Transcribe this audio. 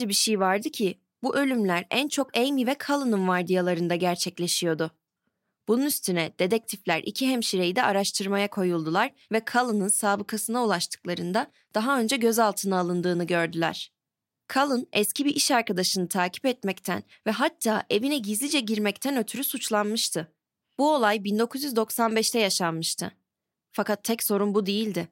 bir şey vardı ki bu ölümler en çok Amy ve Cullen'ın vardiyalarında gerçekleşiyordu. Bunun üstüne dedektifler iki hemşireyi de araştırmaya koyuldular ve Kalın'ın sabıkasına ulaştıklarında daha önce gözaltına alındığını gördüler. Kalın eski bir iş arkadaşını takip etmekten ve hatta evine gizlice girmekten ötürü suçlanmıştı. Bu olay 1995'te yaşanmıştı. Fakat tek sorun bu değildi.